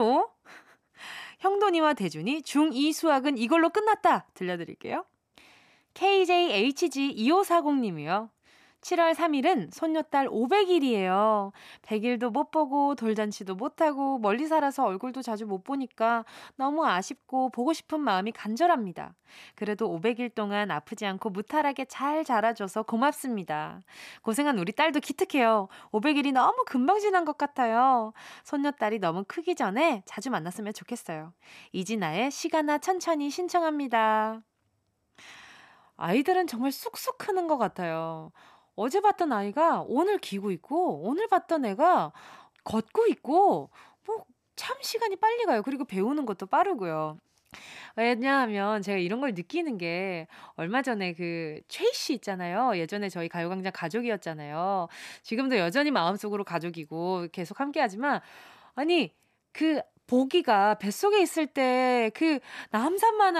형돈이와 대준이 중2 수학은 이걸로 끝났다 들려 드릴게요. KJHG2540 님이요. 7월 3일은 손녀딸 500일이에요. 100일도 못 보고 돌잔치도 못하고 멀리 살아서 얼굴도 자주 못 보니까 너무 아쉽고 보고 싶은 마음이 간절합니다. 그래도 500일 동안 아프지 않고 무탈하게 잘 자라줘서 고맙습니다. 고생한 우리 딸도 기특해요. 500일이 너무 금방 지난 것 같아요. 손녀딸이 너무 크기 전에 자주 만났으면 좋겠어요. 이진아의 시간아 천천히 신청합니다. 아이들은 정말 쑥쑥 크는 것 같아요. 어제 봤던 아이가 오늘 기고 있고 오늘 봤던 애가 걷고 있고 뭐참 시간이 빨리 가요. 그리고 배우는 것도 빠르고요. 왜냐하면 제가 이런 걸 느끼는 게 얼마 전에 그최씨 있잖아요. 예전에 저희 가요 강장 가족이었잖아요. 지금도 여전히 마음속으로 가족이고 계속 함께하지만 아니 그 보기가 뱃속에 있을 때그